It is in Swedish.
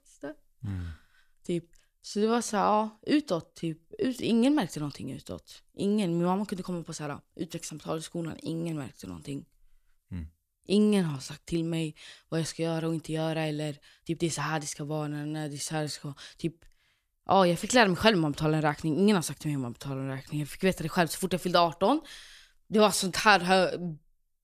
faktiskt Typ, Så det var så, ja, utåt typ. Ut- Ingen märkte någonting utåt. Ingen. Min mamma kunde komma på så här, utvecklingssamtal i skolan. Ingen märkte någonting. Ingen har sagt till mig vad jag ska göra och inte göra eller typ det är så här det ska vara när det är så här det ska vara. typ Ja, oh, jag fick lära mig själv om att betala en räkning ingen har sagt till mig om att betala en räkning jag fick veta det själv så fort jag fyllde 18 Det var sånt här